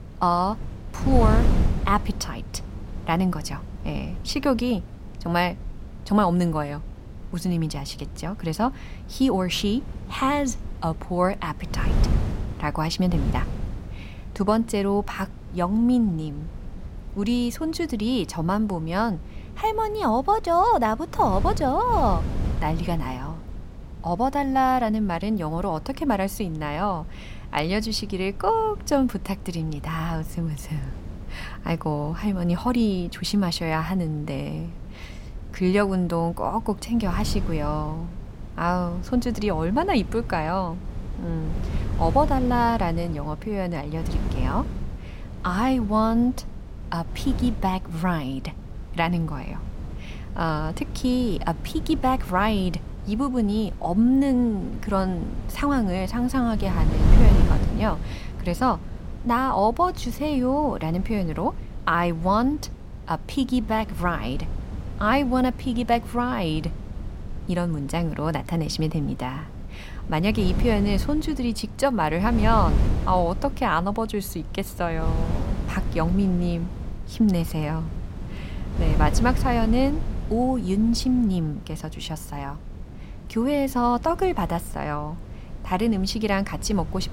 a poor appetite. 라는 거죠. 예, 식욕이 정말, 정말 없는 거예요. 무슨 의미인지 아시겠죠? 그래서 he or she has a poor appetite. 라고 하시면 됩니다. 두 번째로 박영민님. 우리 손주들이 저만 보면 할머니, 업버져 나부터 업버져 난리가 나요. 어버달라라는 말은 영어로 어떻게 말할 수 있나요? 알려주시기를 꼭좀 부탁드립니다. 웃음 웃음. 아이고, 할머니 허리 조심하셔야 하는데. 근력 운동 꼭꼭 챙겨 하시고요. 아우, 손주들이 얼마나 이쁠까요? 음, 어버달라라는 영어 표현을 알려드릴게요. I want a piggyback ride. 라는 거예요. 어, 특히, a piggyback ride. 이 부분이 없는 그런 상황을 상상하게 하는 표현이거든요. 그래서, 나 업어주세요. 라는 표현으로, I want a piggyback ride. I want a piggyback ride. 이런 문장으로 나타내시면 됩니다. 만약에 이 표현을 손주들이 직접 말을 하면, 어, 어떻게 안 업어줄 수 있겠어요. 박영민님, 힘내세요. 네, 마지막 사연은, 오윤심님께서 주셨어요. 교회에서 떡을 받았어요. 다른 음식이랑 같이 먹고